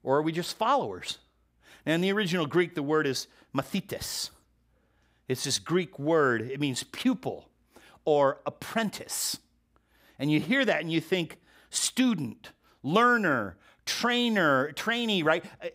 or are we just followers and in the original greek the word is mathetes it's this greek word it means pupil or apprentice. And you hear that and you think, student, learner, trainer, trainee, right?